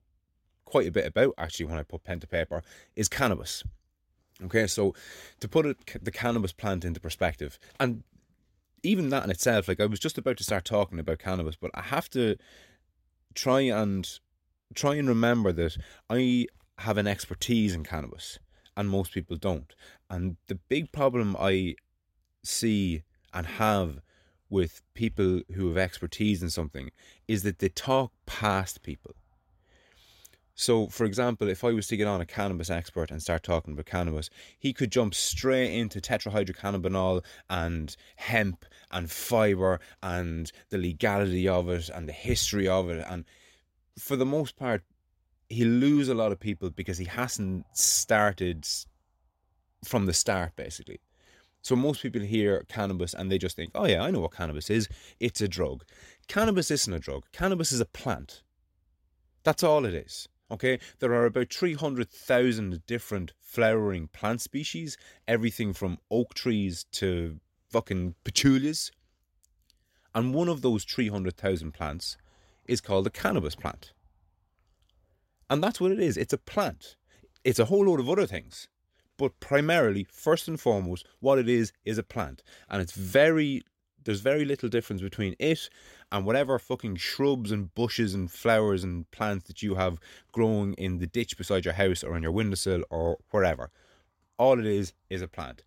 quite a bit about, actually, when I put pen to paper is cannabis. OK, so to put it, the cannabis plant into perspective and even that in itself, like I was just about to start talking about cannabis. But I have to try and try and remember that I have an expertise in cannabis. And most people don't. And the big problem I see and have with people who have expertise in something is that they talk past people. So, for example, if I was to get on a cannabis expert and start talking about cannabis, he could jump straight into tetrahydrocannabinol and hemp and fiber and the legality of it and the history of it. And for the most part he lose a lot of people because he hasn't started from the start basically so most people hear cannabis and they just think oh yeah i know what cannabis is it's a drug cannabis isn't a drug cannabis is a plant that's all it is okay there are about 300000 different flowering plant species everything from oak trees to fucking petulias and one of those 300000 plants is called the cannabis plant and that's what it is. It's a plant. It's a whole load of other things. But primarily, first and foremost, what it is is a plant. And it's very, there's very little difference between it and whatever fucking shrubs and bushes and flowers and plants that you have growing in the ditch beside your house or on your windowsill or wherever. All it is is a plant.